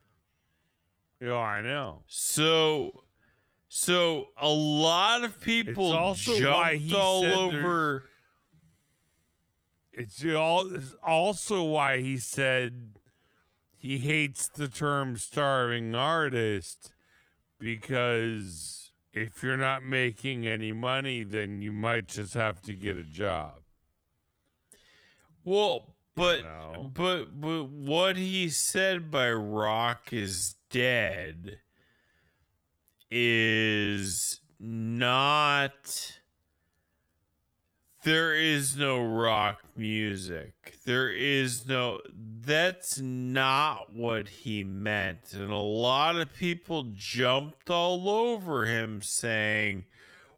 Oh, yeah, I know. So, so a lot of people. It's also, jumped why he all said all over, it's, it's also why he said he hates the term starving artist because if you're not making any money, then you might just have to get a job. Well, but you know? but, but what he said by rock is dead. Is not there is no rock music, there is no that's not what he meant, and a lot of people jumped all over him saying,